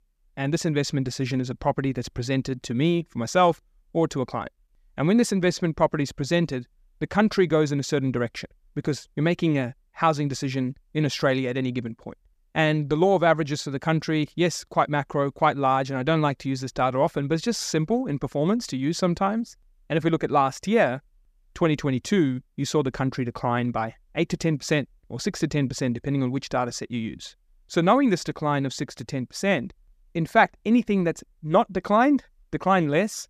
And this investment decision is a property that's presented to me, for myself, or to a client. And when this investment property is presented, the country goes in a certain direction because you're making a housing decision in Australia at any given point. And the law of averages for the country, yes, quite macro, quite large, and I don't like to use this data often, but it's just simple in performance to use sometimes. And if we look at last year, 2022, you saw the country decline by 8 to 10% or 6 to 10%, depending on which data set you use. So, knowing this decline of 6 to 10%, in fact, anything that's not declined, declined less,